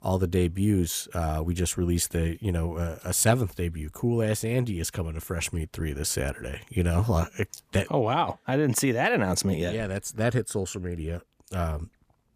all the debuts uh, we just released the you know uh, a seventh debut. Cool ass Andy is coming to Fresh Meat three this Saturday. You know? Like that, oh wow, I didn't see that announcement yet. Yeah, that's that hit social media. Um,